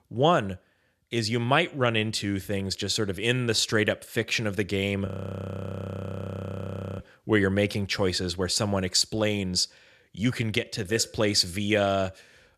One is you might run into things just sort of in the straight up fiction of the game where you're making choices, where someone explains you can get to this place via